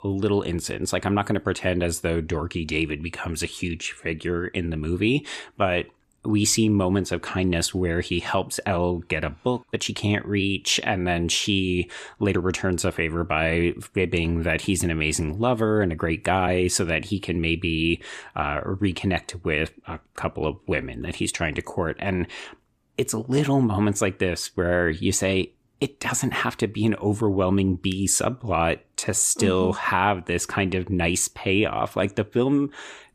a little incidents. Like I'm not gonna pretend as though Dorky David becomes a huge figure in the movie, but we see moments of kindness where he helps Elle get a book that she can't reach, and then she later returns a favor by fibbing that he's an amazing lover and a great guy so that he can maybe uh, reconnect with a couple of women that he's trying to court. And it's little moments like this where you say it doesn't have to be an overwhelming B subplot to still mm-hmm. have this kind of nice payoff. Like the film